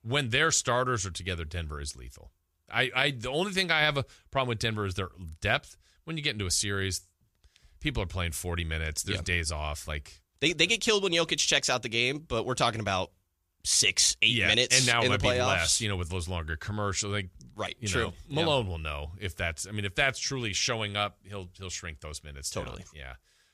When their starters are together, Denver is lethal. I, I, the only thing I have a problem with Denver is their depth. When you get into a series. People are playing forty minutes. There's yeah. days off. Like they, they get killed when Jokic checks out the game. But we're talking about six eight yeah. minutes. and now it in might be less. You know, with those longer commercials. Like right, true. Know, Malone yeah. will know if that's. I mean, if that's truly showing up, he'll he'll shrink those minutes. Totally. Down. Yeah.